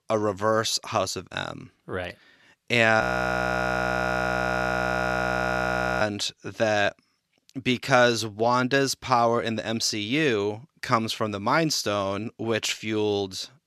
a reverse House of M. Right. And that because Wanda's power in the MCU comes from the Mind Stone, which fueled